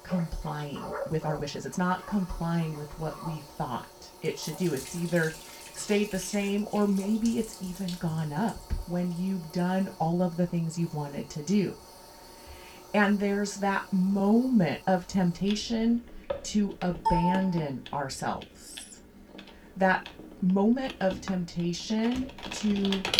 complying with our wishes. It's not complying with what we thought it should do. It's either stayed the same or maybe it's even gone up when you've done all of the things you've wanted to do. And there's that moment of temptation to abandon ourselves, that moment of temptation to